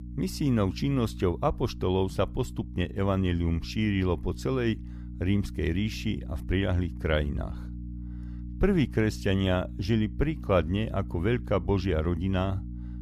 Misijnou činnosťou apoštolov sa postupne Evangelium šírilo po celej rímskej ríši a v priateľských krajinách. Prví kresťania žili príkladne ako veľká božia rodina,